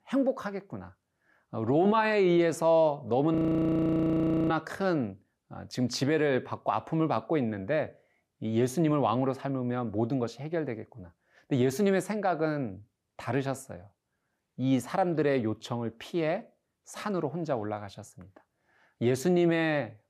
행복하겠구나. 로마에 의해서 너무나 큰 지금 지배를 받고 아픔을 받고 있는데 이 예수님을 왕으로 삼으면 모든 것이 해결되겠구나. 근데 예수님의 생각은 다르셨어요. 이 사람들의 요청을 피해 산으로 혼자 올라가셨습니다. 예수님의